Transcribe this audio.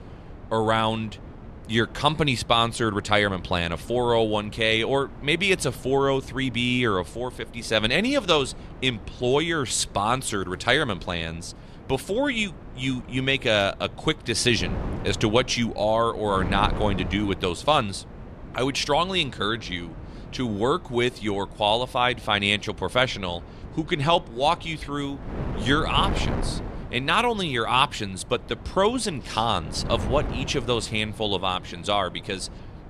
around. Your company sponsored retirement plan, a 401k, or maybe it's a 403B or a 457, any of those employer sponsored retirement plans, before you you you make a, a quick decision as to what you are or are not going to do with those funds, I would strongly encourage you to work with your qualified financial professional who can help walk you through your options and not only your options but the pros and cons of what each of those handful of options are because